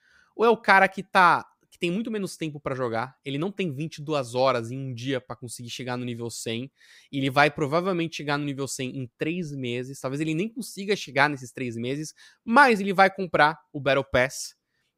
Ou é o cara que tá que tem muito menos tempo para jogar, ele não tem 22 horas em um dia para conseguir chegar no nível 100, ele vai provavelmente chegar no nível 100 em três meses, talvez ele nem consiga chegar nesses três meses, mas ele vai comprar o Battle Pass,